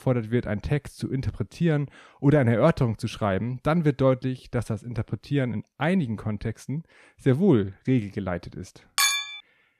wird, einen Text zu interpretieren oder eine Erörterung zu schreiben, dann wird deutlich, dass das Interpretieren in einigen Kontexten sehr wohl regelgeleitet ist.